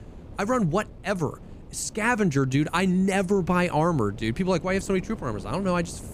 I run whatever. Scavenger, dude. I never buy armor, dude. People are like, why you have so many trooper armors? I don't know. I just